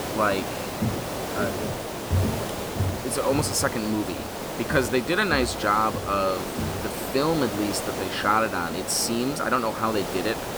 like a, it's almost a second movie because they did a nice job of the film at least that they shot it on. It seems, I don't know how they did it,